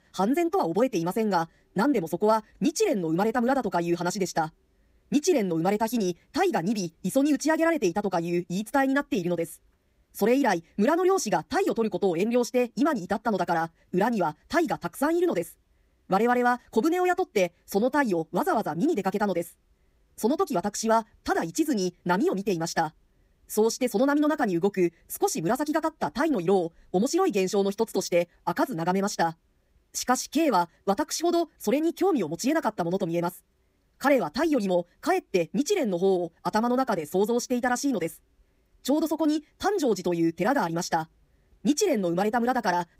、半然とは覚えていませんが、何でもそこは日蓮の生まれた村だとかいう話でした。日蓮の生まれた日にタイが2尾、磯に打ち上げられていたとかいう言い伝えになっているのです。それ以来村の漁師がタイを取ることを遠慮して今に至ったのだから裏にはタイがたくさんいるのです。我々は小舟を雇ってそのタイをわざわざ見に出かけたのです。その時私はただ一途に波を見ていました。そうしてその波の中に動く少し紫がかったタイの色を面白い現象の一つとして明か,ず眺めましたしかし K は私ほどそれに興味を持ちえなかったものと見えます彼はタイよりもかえって日蓮の方を頭の中で想像していたらしいのですちょうどそこに誕生寺という寺がありました日蓮の生まれた村だから